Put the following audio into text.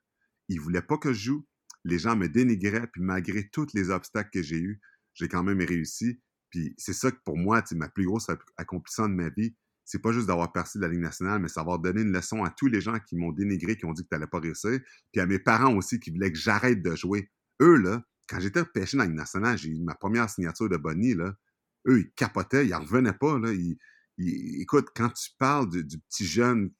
Il voulait pas que je joue. Les gens me dénigraient, puis malgré tous les obstacles que j'ai eus, j'ai quand même réussi. Puis c'est ça que pour moi, c'est ma plus grosse accomplissante de ma vie, c'est pas juste d'avoir percé de la Ligue nationale, mais c'est d'avoir donné une leçon à tous les gens qui m'ont dénigré, qui ont dit que t'allais pas réussir, puis à mes parents aussi qui voulaient que j'arrête de jouer. Eux, là, quand j'étais pêché dans la Ligue nationale, j'ai eu ma première signature de bonnie, là, eux, ils capotaient, ils en revenaient pas, là. Ils, ils, écoute, quand tu parles du, du petit jeune